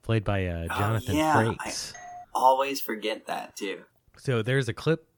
played by uh Jonathan oh, yeah, Frakes. I always forget that too. So there's a clip